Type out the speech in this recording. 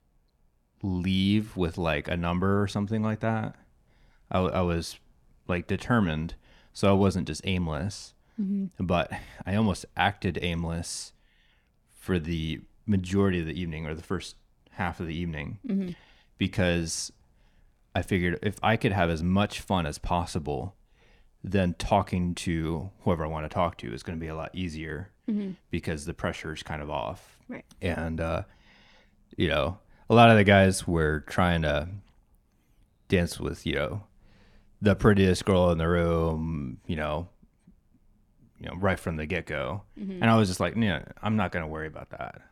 leave with like a number or something like that. I, I was like determined. So I wasn't just aimless, mm-hmm. but I almost acted aimless for the majority of the evening or the first half of the evening mm-hmm. because. I figured if I could have as much fun as possible, then talking to whoever I want to talk to is going to be a lot easier mm-hmm. because the pressure is kind of off. Right. And, uh, you know, a lot of the guys were trying to dance with, you know, the prettiest girl in the room, you know, you know, right from the get-go. Mm-hmm. And I was just like, Yeah, I'm not going to worry about that.